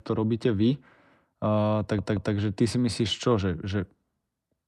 to robíte vy. Uh, Takže ty si myslíš, že